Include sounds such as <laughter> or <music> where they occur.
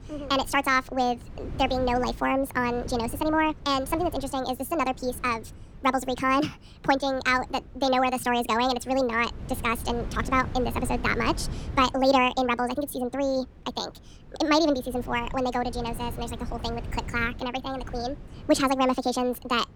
And it starts off with there being no life forms on Geonosis anymore. And something that's interesting is this is another piece of Rebels recon <laughs> pointing out that they know where the story is going. And it's really not discussed and talked about in this episode that much. But later in Rebels, I think it's season three, I think. It might even be season four when they go to Geonosis and there's like the whole thing with click clack and everything and the queen, which has like ramifications that